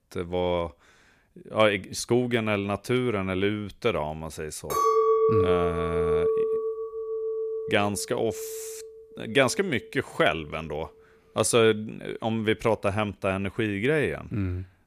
eh, vara ja, i skogen eller naturen eller ute då, om man säger så. Mm. Eh, Ganska off, Ganska mycket själv ändå. Alltså om vi pratar hämta energigrejen. Mm.